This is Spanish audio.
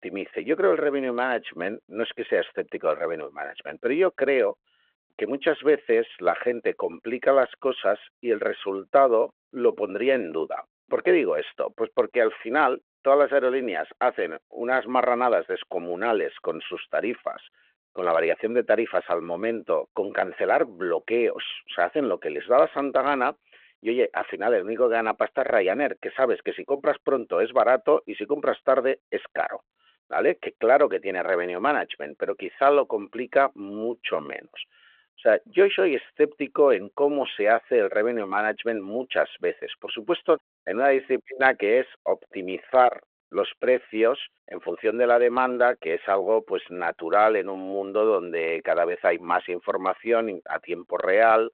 Yo creo que el revenue management, no es que sea escéptico del revenue management, pero yo creo que muchas veces la gente complica las cosas y el resultado lo pondría en duda. ¿Por qué digo esto? Pues porque al final. Todas las aerolíneas hacen unas marranadas descomunales con sus tarifas, con la variación de tarifas al momento, con cancelar bloqueos. O sea, hacen lo que les da la santa gana. Y oye, al final el único que gana pasta es Ryanair, que sabes que si compras pronto es barato y si compras tarde es caro. ¿Vale? Que claro que tiene revenue management, pero quizá lo complica mucho menos. O sea, yo soy escéptico en cómo se hace el revenue management muchas veces. Por supuesto, en una disciplina que es optimizar los precios en función de la demanda, que es algo pues natural en un mundo donde cada vez hay más información a tiempo real